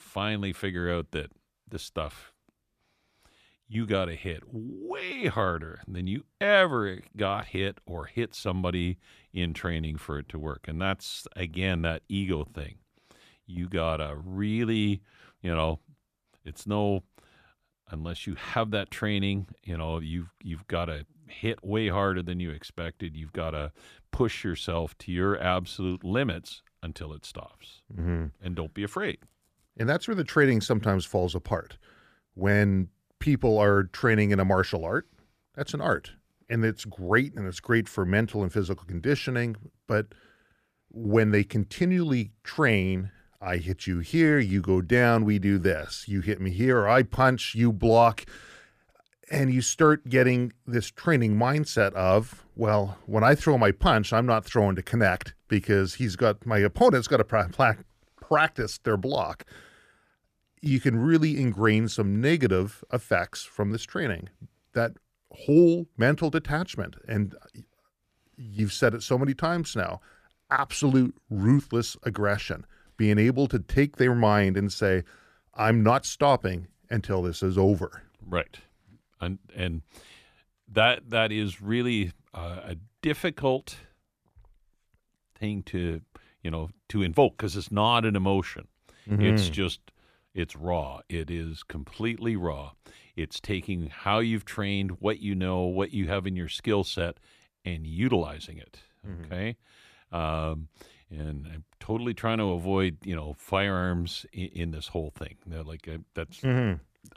finally figure out that this stuff you got to hit way harder than you ever got hit or hit somebody in training for it to work. And that's, again, that ego thing. You got to really, you know, it's no unless you have that training you know you've you've got to hit way harder than you expected you've got to push yourself to your absolute limits until it stops mm-hmm. and don't be afraid and that's where the training sometimes falls apart when people are training in a martial art that's an art and it's great and it's great for mental and physical conditioning but when they continually train I hit you here, you go down, we do this. You hit me here, or I punch, you block. And you start getting this training mindset of, well, when I throw my punch, I'm not throwing to connect because he's got my opponent's got to pra- practice their block. You can really ingrain some negative effects from this training that whole mental detachment. And you've said it so many times now absolute ruthless aggression being able to take their mind and say i'm not stopping until this is over right and, and that that is really uh, a difficult thing to you know to invoke cuz it's not an emotion mm-hmm. it's just it's raw it is completely raw it's taking how you've trained what you know what you have in your skill set and utilizing it mm-hmm. okay um and i'm totally trying to avoid, you know, firearms in, in this whole thing. they like uh, that's mm-hmm.